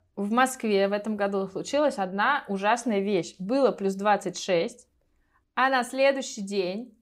в Москве в этом году случилась одна ужасная вещь. Было плюс 26, а на следующий